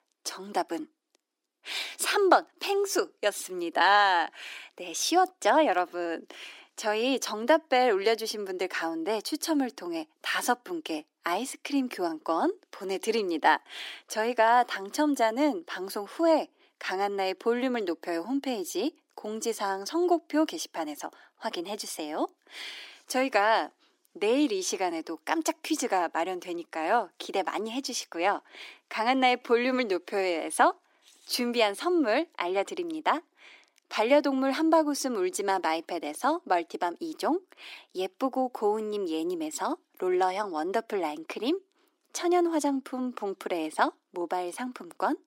정답은 3번 펭수였습니다. 네 쉬웠죠 여러분. 저희 정답벨 올려주신 분들 가운데 추첨을 통해 다섯 분께 아이스크림 교환권 보내드립니다. 저희가 당첨자는 방송 후에 강한나의 볼륨을 높여요 홈페이지 공지사항 선곡표 게시판에서 확인해주세요. 저희가 내일 이 시간에도 깜짝 퀴즈가 마련되니까요. 기대 많이 해주시고요. 강한나의 볼륨을 높여야 해서 준비한 선물 알려드립니다. 반려동물 한박웃음 울지마 마이패드에서 멀티밤 2종 예쁘고 고운님 예님에서 롤러형 원더풀 라인크림 천연화장품 봉프레에서 모바일 상품권